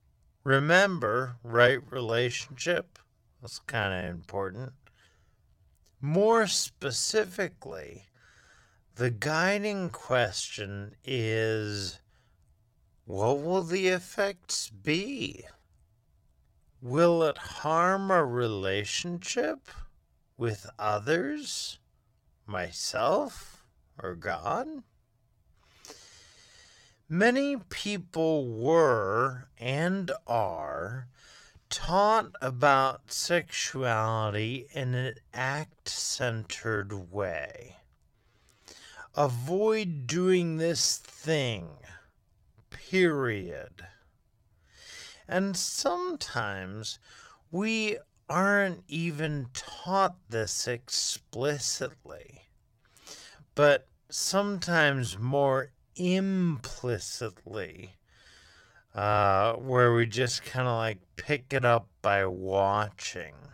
Remember, right relationship? That's kind of important. More specifically, the guiding question is, what will the effects be? Will it harm a relationship with others, myself, or God? Many people were and are taught about sexuality in an act-centered way. Avoid doing this thing, period. And sometimes we aren't even taught this explicitly, but sometimes more implicitly, uh, where we just kind of like pick it up by watching,